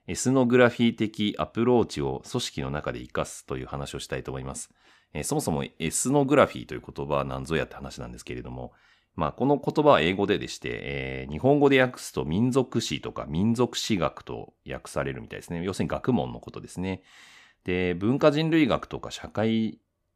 エスノグラフィー的アプローチを組織の中で活かすという話をしたいと思います。そもそもエスノグラフィーという言葉は何ぞやって話なんですけれども、まあ、この言葉は英語ででして、えー、日本語で訳すと民族史とか民族史学と訳されるみたいですね。要するに学問のことですね。で文化人類学とか社会